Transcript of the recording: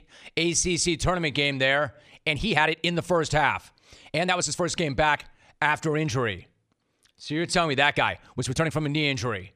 ACC tournament game there. And he had it in the first half. And that was his first game back after injury. So you're telling me that guy was returning from a knee injury?